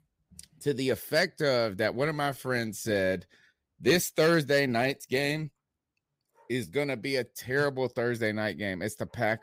to the effect of that one of my friends said this thursday night's game is going to be a terrible thursday night game it's the